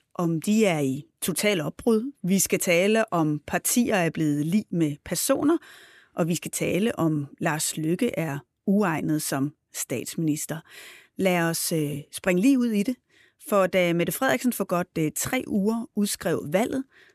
om de er i total opbrud. Vi skal tale om partier er blevet lig med personer. Og vi skal tale om Lars Lykke er uegnet som statsminister. Lad os øh, springe lige ud i det, for da Mette Frederiksen for godt øh, tre uger udskrev valget,